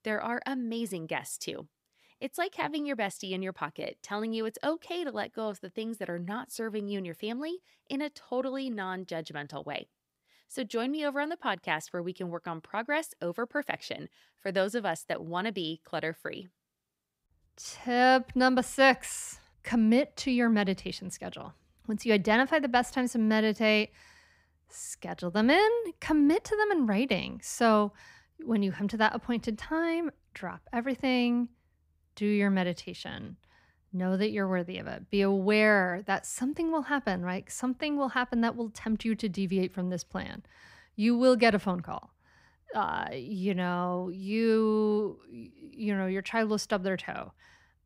there are amazing guests too. It's like having your bestie in your pocket telling you it's okay to let go of the things that are not serving you and your family in a totally non judgmental way. So join me over on the podcast where we can work on progress over perfection for those of us that want to be clutter free. Tip number six commit to your meditation schedule. Once you identify the best times to meditate, schedule them in, commit to them in writing. So when you come to that appointed time, drop everything do your meditation know that you're worthy of it be aware that something will happen right something will happen that will tempt you to deviate from this plan you will get a phone call uh, you know you you know your child will stub their toe